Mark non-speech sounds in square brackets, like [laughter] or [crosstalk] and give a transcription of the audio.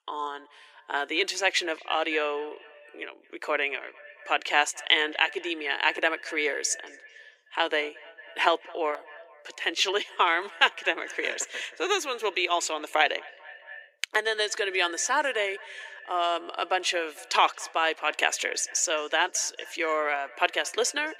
on uh, the intersection of audio, you know recording or podcasts and academia academic careers and how they help or potentially harm academic careers. [laughs] so those ones will be also on the Friday. And then there's going to be on the Saturday um, a bunch of talks by podcasters. So that's if you're a podcast listener